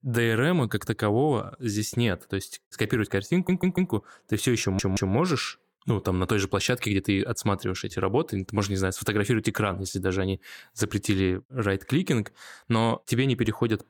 DRM как такового здесь нет, то есть скопировать картинку ты все еще можешь, ну там на той же площадке, где ты отсматриваешь эти работы, ты можешь не знаю сфотографировать экран, если даже они запретили right-clicking, но тебе не переходят